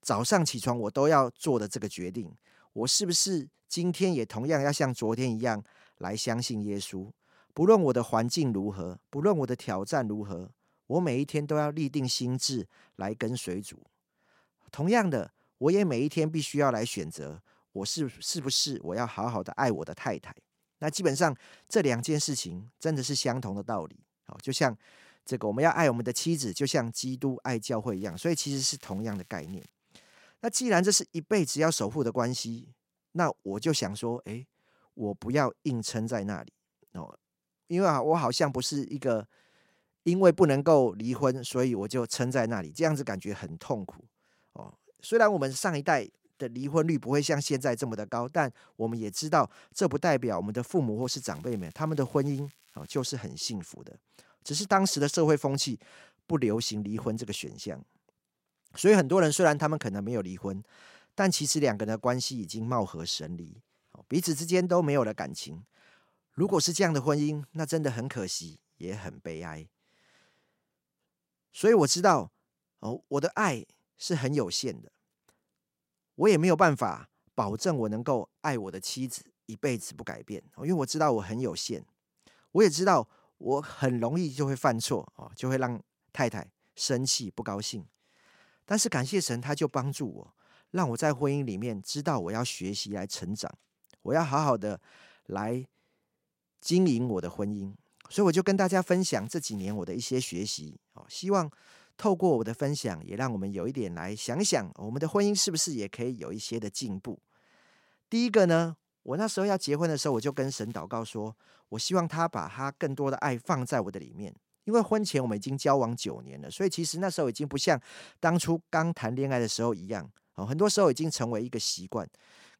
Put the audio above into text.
早上起床我都要做的这个决定。我是不是今天也同样要像昨天一样来相信耶稣？不论我的环境如何，不论我的挑战如何，我每一天都要立定心智来跟随主。同样的。我也每一天必须要来选择，我是是不是我要好好的爱我的太太？那基本上这两件事情真的是相同的道理。好，就像这个我们要爱我们的妻子，就像基督爱教会一样，所以其实是同样的概念。那既然这是一辈子要守护的关系，那我就想说，哎、欸，我不要硬撑在那里哦，no, 因为啊，我好像不是一个因为不能够离婚，所以我就撑在那里，这样子感觉很痛苦。虽然我们上一代的离婚率不会像现在这么的高，但我们也知道，这不代表我们的父母或是长辈们他们的婚姻哦就是很幸福的。只是当时的社会风气不流行离婚这个选项，所以很多人虽然他们可能没有离婚，但其实两个人的关系已经貌合神离，彼此之间都没有了感情。如果是这样的婚姻，那真的很可惜，也很悲哀。所以我知道哦，我的爱是很有限的。我也没有办法保证我能够爱我的妻子一辈子不改变，因为我知道我很有限，我也知道我很容易就会犯错啊，就会让太太生气不高兴。但是感谢神，他就帮助我，让我在婚姻里面知道我要学习来成长，我要好好的来经营我的婚姻。所以我就跟大家分享这几年我的一些学习哦，希望。透过我的分享，也让我们有一点来想想，我们的婚姻是不是也可以有一些的进步？第一个呢，我那时候要结婚的时候，我就跟神祷告说，我希望他把他更多的爱放在我的里面。因为婚前我们已经交往九年了，所以其实那时候已经不像当初刚谈恋爱的时候一样。哦，很多时候已经成为一个习惯